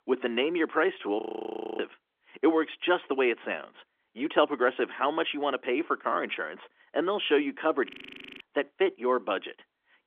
with the Name Your Price tool Progressive. It works just the way it sounds. You tell Progressive how much you want to pay for car insurance, and they'll show you coverage that fit your budget.